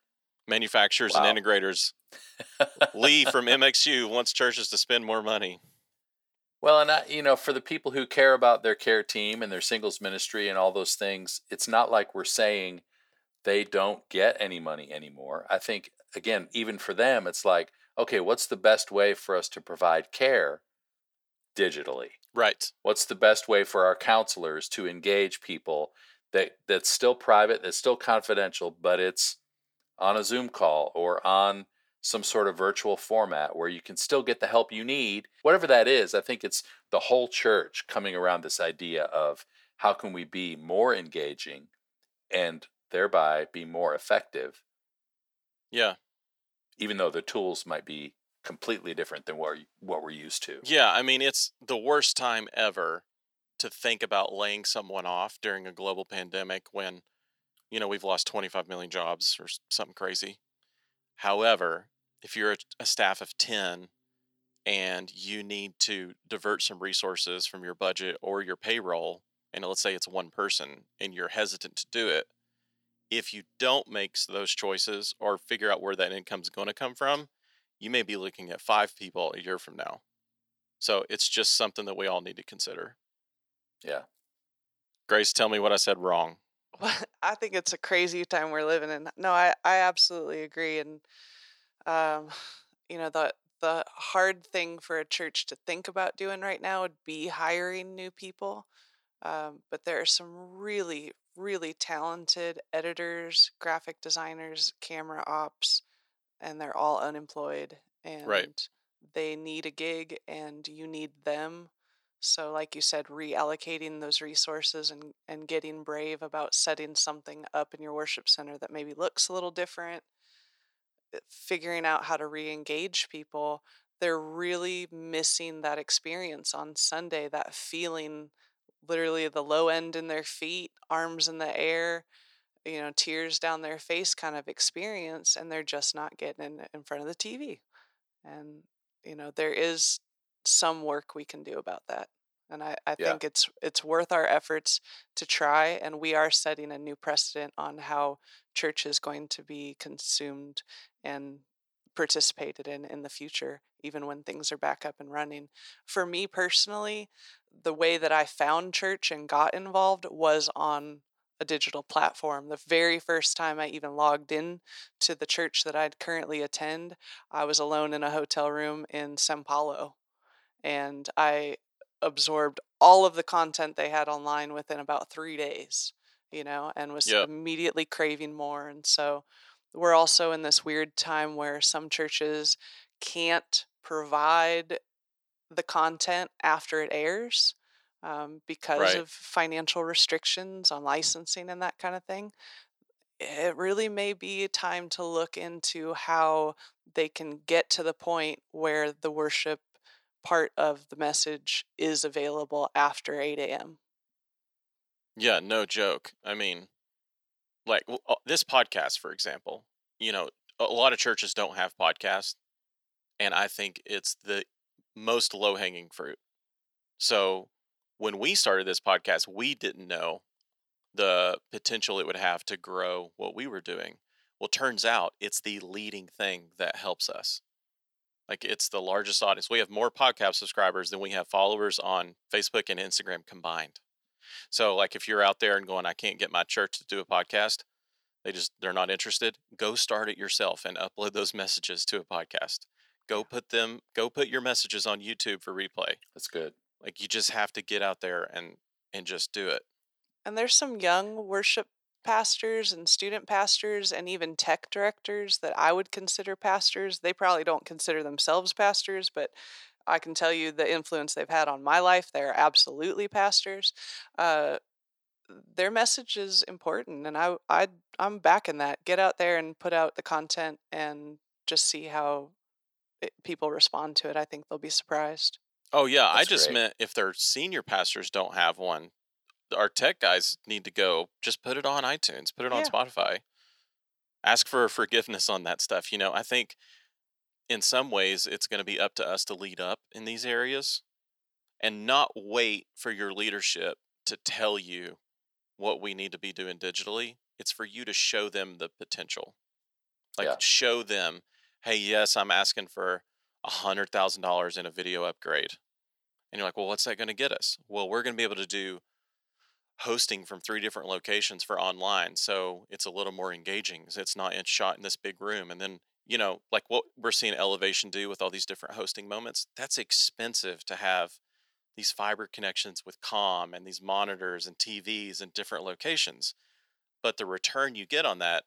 Manufacturers and integrators. Lee from MXU wants churches to spend more money. Well, and I, you know, for the people who care about their care team and their singles ministry and all those things, it's not like we're saying they don't get any money anymore. I think, again, even for them, it's like, okay, what's the best way for us to provide care? digitally. Right. What's the best way for our counselors to engage people that that's still private, that's still confidential, but it's on a Zoom call or on some sort of virtual format where you can still get the help you need. Whatever that is, I think it's the whole church coming around this idea of how can we be more engaging and thereby be more effective. Yeah. Even though the tools might be Completely different than what, are, what we're used to. Yeah. I mean, it's the worst time ever to think about laying someone off during a global pandemic when, you know, we've lost 25 million jobs or something crazy. However, if you're a, a staff of 10 and you need to divert some resources from your budget or your payroll, and let's say it's one person and you're hesitant to do it, if you don't make those choices or figure out where that income is going to come from, you may be looking at five people a year from now, so it's just something that we all need to consider. Yeah, Grace, tell me what I said wrong. Well, I think it's a crazy time we're living in. No, I, I absolutely agree. And um, you know the the hard thing for a church to think about doing right now would be hiring new people. Um, but there are some really really talented editors, graphic designers, camera ops and they're all unemployed and right. they need a gig and you need them so like you said reallocating those resources and and getting brave about setting something up in your worship center that maybe looks a little different figuring out how to reengage people they're really missing that experience on Sunday that feeling literally the low end in their feet arms in the air you know, tears down their face, kind of experience, and they're just not getting in, in front of the TV. And you know, there is some work we can do about that. And I, I yeah. think it's it's worth our efforts to try. And we are setting a new precedent on how church is going to be consumed and participated in in the future, even when things are back up and running. For me personally, the way that I found church and got involved was on. A digital platform. The very first time I even logged in to the church that I'd currently attend, I was alone in a hotel room in Sao Paulo. And I absorbed all of the content they had online within about three days, you know, and was yeah. immediately craving more. And so we're also in this weird time where some churches can't provide the content after it airs. Um, because right. of financial restrictions on licensing and that kind of thing, it really may be time to look into how they can get to the point where the worship part of the message is available after eight a.m. Yeah, no joke. I mean, like well, this podcast, for example. You know, a lot of churches don't have podcasts, and I think it's the most low-hanging fruit. So. When we started this podcast, we didn't know the potential it would have to grow what we were doing. Well, it turns out it's the leading thing that helps us. Like it's the largest audience. We have more podcast subscribers than we have followers on Facebook and Instagram combined. So like if you're out there and going, I can't get my church to do a podcast, they just they're not interested, go start it yourself and upload those messages to a podcast. Go put them go put your messages on YouTube for replay. That's good. Like you just have to get out there and and just do it. And there's some young worship pastors and student pastors and even tech directors that I would consider pastors. They probably don't consider themselves pastors, but I can tell you the influence they've had on my life. They are absolutely pastors. Uh, their message is important, and I, I I'm backing that. Get out there and put out the content and just see how it, people respond to it. I think they'll be surprised. Oh, yeah. That's I just meant if their senior pastors don't have one, our tech guys need to go, just put it on iTunes, put it yeah. on Spotify, ask for forgiveness on that stuff. You know, I think in some ways it's going to be up to us to lead up in these areas and not wait for your leadership to tell you what we need to be doing digitally. It's for you to show them the potential. Like, yeah. show them, hey, yes, I'm asking for. $100,000 in a video upgrade. And you're like, well, what's that going to get us? Well, we're going to be able to do hosting from three different locations for online. So it's a little more engaging. It's not in shot in this big room. And then, you know, like what we're seeing Elevation do with all these different hosting moments, that's expensive to have these fiber connections with COM and these monitors and TVs and different locations. But the return you get on that